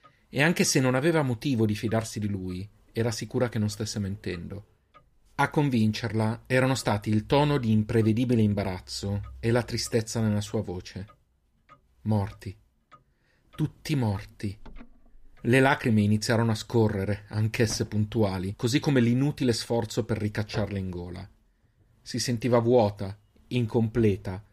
e anche se non aveva motivo di fidarsi di lui, era sicura che non stesse mentendo. A convincerla erano stati il tono di imprevedibile imbarazzo e la tristezza nella sua voce. Morti. Tutti morti. Le lacrime iniziarono a scorrere, anch'esse puntuali, così come l'inutile sforzo per ricacciarle in gola. Si sentiva vuota, incompleta,